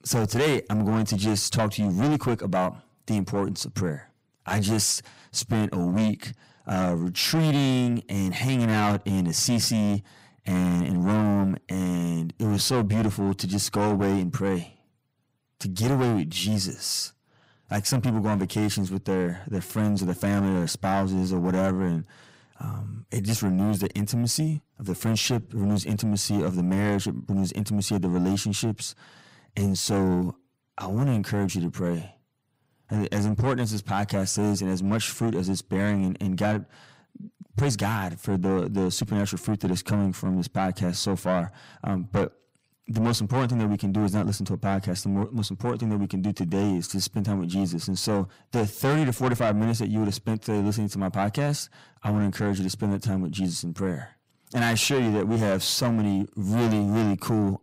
So, today, I'm going to just talk to you really quick about the importance of prayer. I just spent a week uh, retreating and hanging out in Assisi and in Rome, and it was so beautiful to just go away and pray. To get away with Jesus, like some people go on vacations with their their friends or their family or their spouses or whatever, and um, it just renews the intimacy of the friendship, it renews intimacy of the marriage, it renews intimacy of the relationships. And so, I want to encourage you to pray. As, as important as this podcast is, and as much fruit as it's bearing, and, and God, praise God for the the supernatural fruit that is coming from this podcast so far. Um, but. The most important thing that we can do is not listen to a podcast. The more, most important thing that we can do today is to spend time with Jesus. And so, the 30 to 45 minutes that you would have spent today listening to my podcast, I want to encourage you to spend that time with Jesus in prayer. And I assure you that we have so many really, really cool,